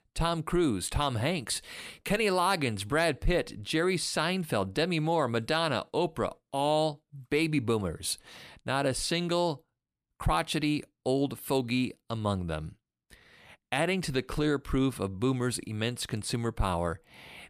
Tom Cruise, Tom Hanks, Kenny Loggins, Brad Pitt, Jerry Seinfeld, Demi Moore, Madonna, Oprah, all baby boomers. Not a single crotchety old fogey among them. Adding to the clear proof of Boomer's immense consumer power,